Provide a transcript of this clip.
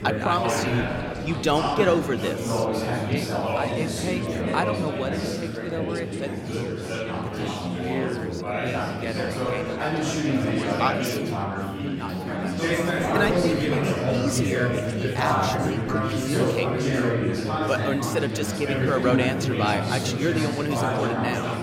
I promise God, it, you, you don't get over this. It I, it takes, I don't know what it would take to get over it, but years. It takes years of being together and gaining that trust of someone I, to not feel that way. And I think it would be easier if he actually could communicate with her. But instead of just giving her a road answer by, I, you're the only one who's important now.